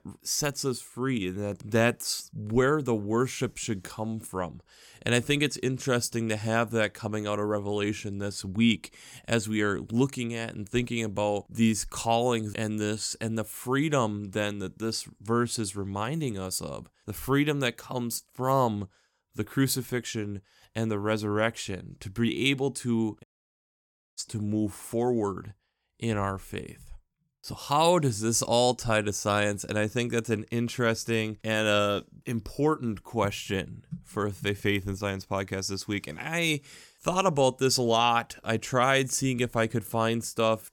sets us free, that that's where the worship should come from. And I think it's interesting to have that coming out of Revelation this week as we are looking at and thinking about these callings and this and the freedom then that this verse is reminding us of, the freedom that comes from the crucifixion and the resurrection to be able to us to move forward in our faith. So how does this all tie to science? And I think that's an interesting and a uh, important question for the Faith and Science podcast this week. And I thought about this a lot. I tried seeing if I could find stuff